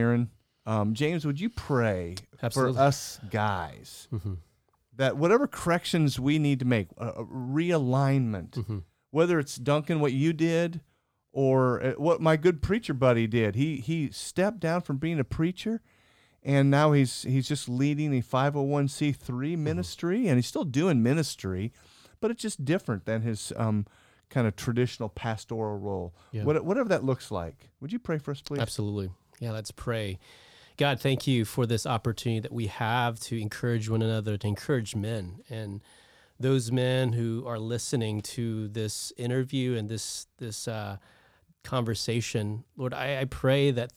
um, james would you pray Absolutely. for us guys mm-hmm. that whatever corrections we need to make uh, realignment mm-hmm. Whether it's Duncan, what you did, or what my good preacher buddy did, he he stepped down from being a preacher, and now he's he's just leading the five hundred one C three ministry, mm-hmm. and he's still doing ministry, but it's just different than his um kind of traditional pastoral role. Yeah. What, whatever that looks like, would you pray for us, please? Absolutely. Yeah, let's pray. God, thank you for this opportunity that we have to encourage one another, to encourage men, and. Those men who are listening to this interview and this, this uh, conversation, Lord, I, I pray that